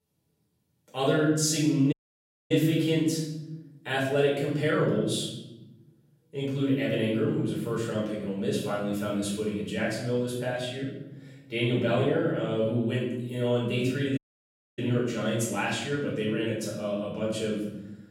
other significant athletic comparables include Evan Ingram, who was a first round pick and all miss, finally found his footing at Jacksonville this past year. Daniel Bellinger, uh, who went on day three to the New York Giants last year, but they ran a, t- a bunch of